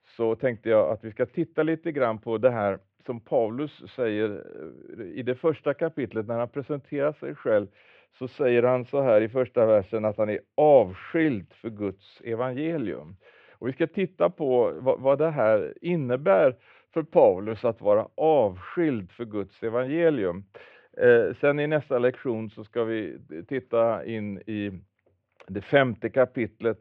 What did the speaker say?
så tänkte jag att vi ska titta lite grann på det här som Paulus säger i det första kapitlet, när han presenterar sig själv. så säger Han så här i första versen att han är avskild för Guds evangelium. Och vi ska titta på vad det här innebär för Paulus, att vara avskild för Guds evangelium. Sen I nästa lektion så ska vi titta in i det femte